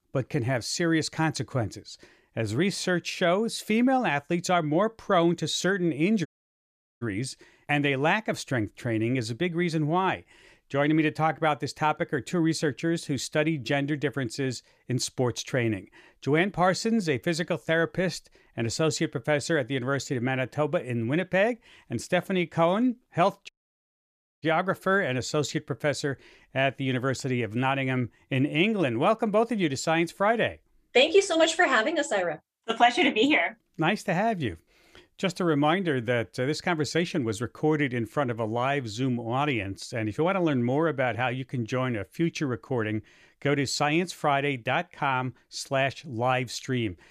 but can have serious consequences. As research shows, female athletes are more prone to certain injuries, and a lack of strength training is a big reason why. Joining me to talk about this topic are two researchers who study gender differences in sports training Joanne Parsons, a physical therapist and associate professor at the University of Manitoba in Winnipeg, and Stephanie Cohen, health geographer and associate professor at the University of Nottingham in England. Welcome, both of you, to Science Friday. Thank you so much for having us, Ira. It's a pleasure to be here. Nice to have you. Just a reminder that uh, this conversation was recorded in front of a live Zoom audience and if you want to learn more about how you can join a future recording, go to sciencefriday.com/livestream.